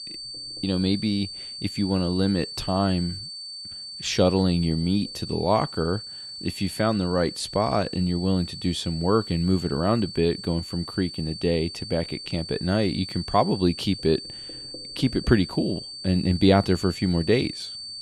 you know maybe if you want to limit time shuttling your meat to the locker if you found the right spot and you're willing to do some work and move it around a bit going from creek in the day to back at camp at night you can probably keep it keep it pretty cool and, and be out there for a few more days